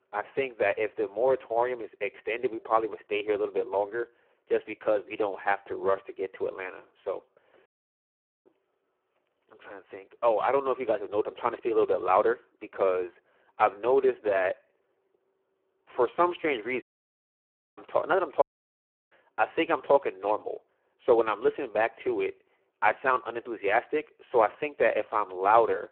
I think that if the moratorium is extended, we probably would stay here a little bit longer. Just because we don't have to rush to get to Atlanta. So, I'm trying to think. Oh, I don't know if you guys have noticed. I'm trying to speak a little bit louder because I've noticed that for some strange reason, I'm talking, not that I'm talking I think I'm talking normal. So, when I'm listening back to it, I sound unenthusiastic. So, I think that if I'm louder,